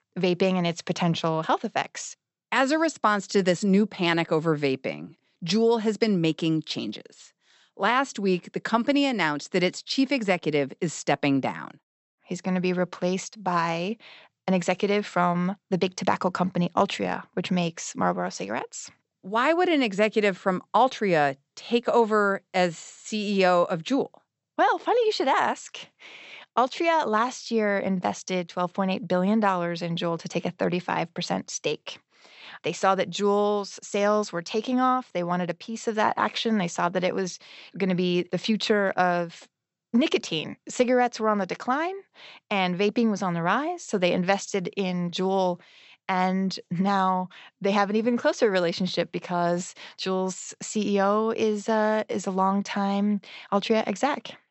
vaping and its potential health effects as a response to this new panic over vaping, Juul has been making changes. Last week, the company announced that its chief executive is stepping down. He's going to be replaced by an executive from the big tobacco company, Altria, which makes Marlboro cigarettes. Why would an executive from Altria take over as CEO of Juul? Well, funny, you should ask. Altria last year invested $12.8 billion in Juul to take a 35% stake. They saw that Juul's sales were taking off. They wanted a piece of that action. They saw that it was going to be the future of nicotine. Cigarettes were on the decline, and vaping was on the rise. So they invested in Juul, and now they have an even closer relationship because Juul's CEO is, uh, is a longtime Altria exec.